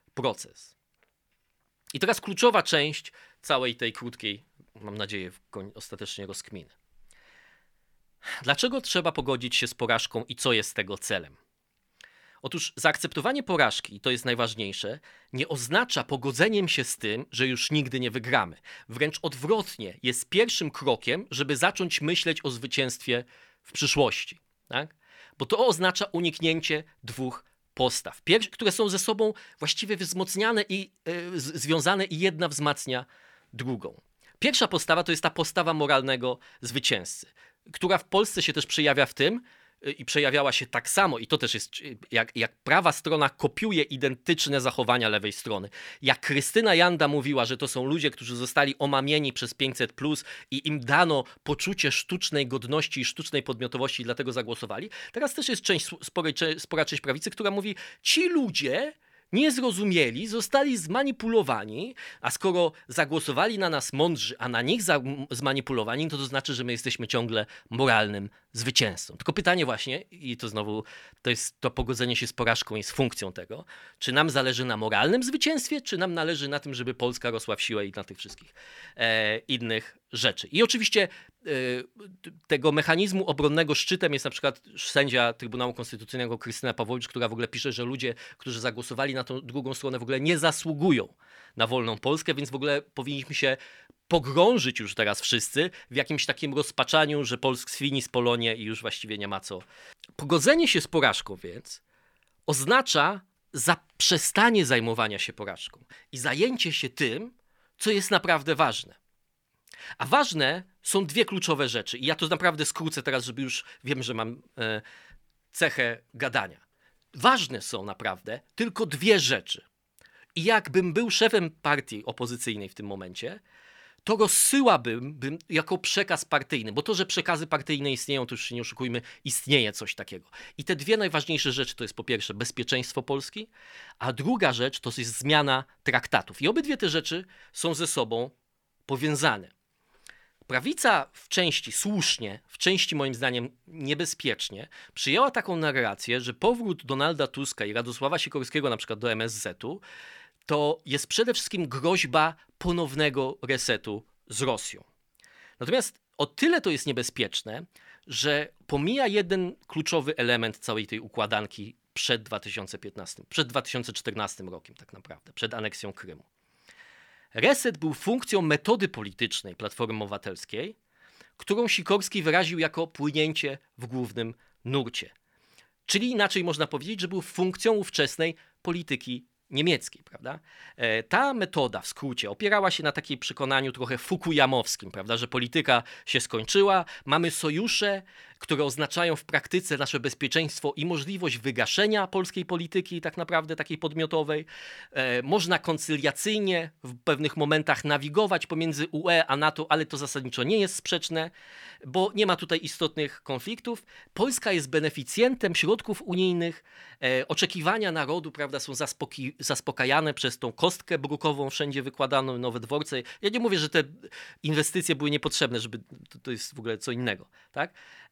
proces. I teraz kluczowa część całej tej krótkiej, mam nadzieję, w koń, ostatecznie rozkminy. Dlaczego trzeba pogodzić się z porażką i co jest z tego celem? Otóż zaakceptowanie porażki, to jest najważniejsze, nie oznacza pogodzeniem się z tym, że już nigdy nie wygramy, wręcz odwrotnie jest pierwszym krokiem, żeby zacząć myśleć o zwycięstwie w przyszłości. Tak? Bo to oznacza uniknięcie dwóch Postaw, pier- które są ze sobą właściwie wzmocniane i yy, z- związane, i jedna wzmacnia drugą. Pierwsza postawa to jest ta postawa moralnego zwycięzcy, która w Polsce się też przejawia w tym, i przejawiała się tak samo, i to też jest, jak, jak prawa strona kopiuje identyczne zachowania lewej strony. Jak Krystyna Janda mówiła, że to są ludzie, którzy zostali omamieni przez 500+, plus i im dano poczucie sztucznej godności i sztucznej podmiotowości, i dlatego zagłosowali, teraz też jest część spora część prawicy, która mówi, ci ludzie nie zrozumieli, zostali zmanipulowani, a skoro zagłosowali na nas mądrzy, a na nich zmanipulowani, to, to znaczy, że my jesteśmy ciągle moralnym. Zwycięzcą. Tylko pytanie, właśnie, i to znowu to jest to pogodzenie się z porażką i z funkcją tego, czy nam zależy na moralnym zwycięstwie, czy nam należy na tym, żeby Polska rosła w siłę i na tych wszystkich e, innych rzeczy. I oczywiście e, tego mechanizmu obronnego szczytem jest na przykład sędzia Trybunału Konstytucyjnego Krystyna Pawłowicz, która w ogóle pisze, że ludzie, którzy zagłosowali na tą drugą stronę, w ogóle nie zasługują na wolną Polskę, więc w ogóle powinniśmy się Pogrążyć już teraz wszyscy w jakimś takim rozpaczaniu, że Polsk swini, z Polonię i już właściwie nie ma co. Pogodzenie się z porażką, więc, oznacza zaprzestanie zajmowania się porażką i zajęcie się tym, co jest naprawdę ważne. A ważne są dwie kluczowe rzeczy, i ja to naprawdę skrócę teraz, żeby już wiem, że mam e, cechę gadania. Ważne są naprawdę tylko dwie rzeczy. I jakbym był szefem partii opozycyjnej w tym momencie. To rozsyłabym bym, jako przekaz partyjny, bo to, że przekazy partyjne istnieją, to już się nie oszukujmy, istnieje coś takiego. I te dwie najważniejsze rzeczy to jest po pierwsze bezpieczeństwo Polski, a druga rzecz to jest zmiana traktatów. I obydwie te rzeczy są ze sobą powiązane. Prawica w części, słusznie, w części moim zdaniem niebezpiecznie, przyjęła taką narrację, że powrót Donalda Tuska i Radosława Sikorskiego na przykład do MSZ-u, to jest przede wszystkim groźba ponownego resetu z Rosją. Natomiast o tyle to jest niebezpieczne, że pomija jeden kluczowy element całej tej układanki przed 2015, przed 2014 rokiem tak naprawdę, przed aneksją Krymu. Reset był funkcją metody politycznej Platformy obywatelskiej, którą Sikorski wyraził jako płynięcie w głównym nurcie. Czyli inaczej można powiedzieć, że był funkcją ówczesnej polityki Niemieckiej, prawda? E, ta metoda w skrócie opierała się na takim przekonaniu trochę fukujamowskim, prawda? Że polityka się skończyła. Mamy sojusze. Które oznaczają w praktyce nasze bezpieczeństwo i możliwość wygaszenia polskiej polityki, tak naprawdę takiej podmiotowej. E, można koncyliacyjnie w pewnych momentach nawigować pomiędzy UE a NATO, ale to zasadniczo nie jest sprzeczne, bo nie ma tutaj istotnych konfliktów. Polska jest beneficjentem środków unijnych. E, oczekiwania narodu, prawda, są zaspoki, zaspokajane przez tą kostkę brukową, wszędzie wykładaną, nowe dworce. Ja nie mówię, że te inwestycje były niepotrzebne, żeby to, to jest w ogóle co innego. Tak?